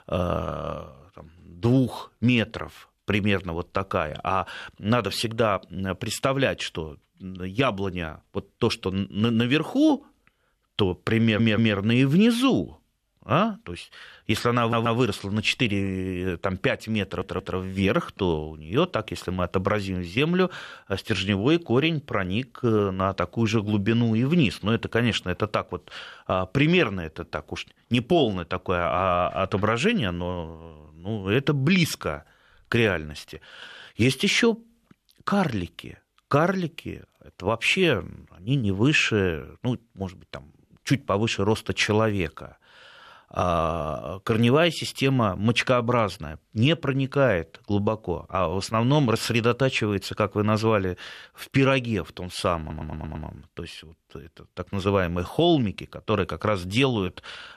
двух метров, примерно вот такая. А надо всегда представлять, что яблоня, вот то, что на- наверху, то примерно и внизу. А? То есть, если она выросла на 4-5 метров вверх, то у нее, так если мы отобразим землю, стержневой корень проник на такую же глубину и вниз. Но это, конечно, это так вот, примерно это так уж не полное такое отображение, но ну, это близко к реальности есть еще карлики карлики это вообще они не выше ну может быть там чуть повыше роста человека корневая система мочкообразная не проникает глубоко а в основном рассредотачивается как вы назвали в пироге в том самом то есть вот, это так называемые холмики которые как раз делают